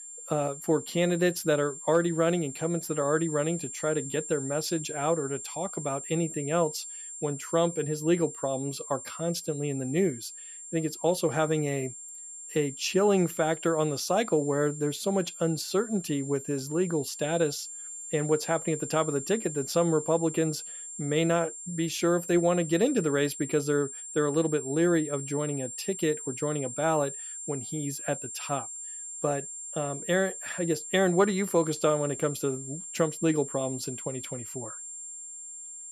uh, for candidates that are already running incumbents that are already running to try to get their message out or to talk about anything else when trump and his legal problems are constantly in the news I think it's also having a a chilling factor on the cycle, where there's so much uncertainty with his legal status and what's happening at the top of the ticket that some Republicans may not be sure if they want to get into the race because they're they're a little bit leery of joining a ticket or joining a ballot when he's at the top. But um, Aaron, I guess Aaron, what are you focused on when it comes to Trump's legal problems in 2024?